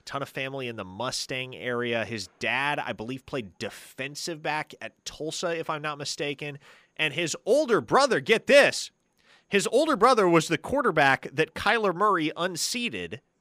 A ton of family in the Mustang area. His dad, I believe, played defensive back at Tulsa, if I'm not mistaken. And his older brother, get this. His older brother was the quarterback that Kyler Murray unseated